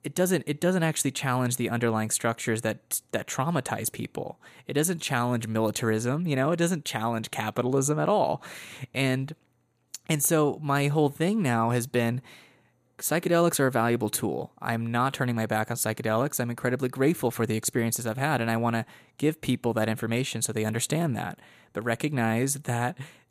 it doesn't it doesn't actually challenge the underlying structures that that traumatize people. It doesn't challenge militarism, you know? It doesn't challenge capitalism at all. And and so my whole thing now has been Psychedelics are a valuable tool. I'm not turning my back on psychedelics. I'm incredibly grateful for the experiences I've had. And I want to give people that information so they understand that, but recognize that